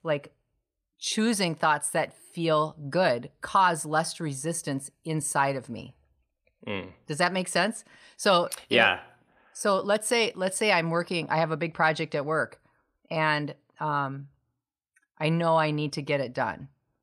like, choosing thoughts that feel good cause less resistance inside of me. Mm. Does that make sense? So, yeah. So, let's say, let's say I'm working, I have a big project at work, and um, I know I need to get it done.